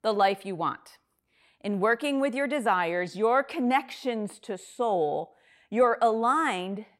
The life you want. In working with your desires, your connections to soul, you're aligned